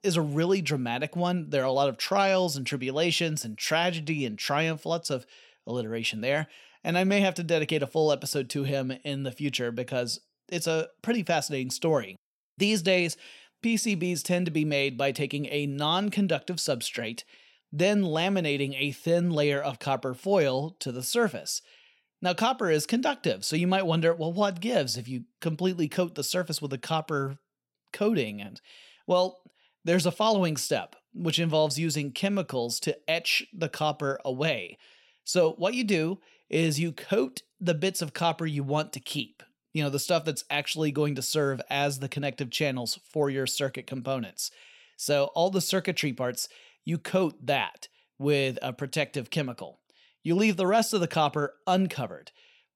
is a really dramatic one. There are a lot of trials and tribulations and tragedy and triumph, lots of alliteration there and i may have to dedicate a full episode to him in the future because it's a pretty fascinating story these days pcbs tend to be made by taking a non-conductive substrate then laminating a thin layer of copper foil to the surface now copper is conductive so you might wonder well what gives if you completely coat the surface with a copper coating and well there's a following step which involves using chemicals to etch the copper away so, what you do is you coat the bits of copper you want to keep, you know, the stuff that's actually going to serve as the connective channels for your circuit components. So, all the circuitry parts, you coat that with a protective chemical. You leave the rest of the copper uncovered.